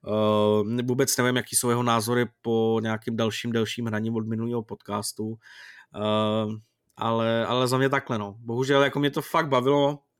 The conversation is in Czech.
uh, vůbec nevím, jaký jsou jeho názory po nějakým dalším, dalším hraním od minulého podcastu, uh, ale, ale za mě takhle, no. Bohužel, jako mě to fakt bavilo,